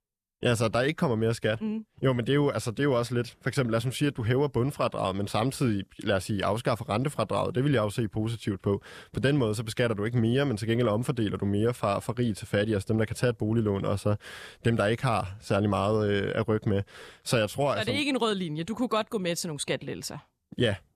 så altså, der ikke kommer mere skat. Mm. Jo, men det er jo, altså, det er jo også lidt, for eksempel lad os sige, at du hæver bundfradraget, men samtidig lad os sige, afskaffer rentefradraget, det vil jeg også se positivt på. På den måde, så beskatter du ikke mere, men til gengæld omfordeler du mere fra, fra rig til fattig, altså dem, der kan tage et boliglån, og så dem, der ikke har særlig meget øh, at rykke med. Så jeg tror, er det er altså, ikke en rød linje, du kunne godt gå med til nogle skatledelser? Ja,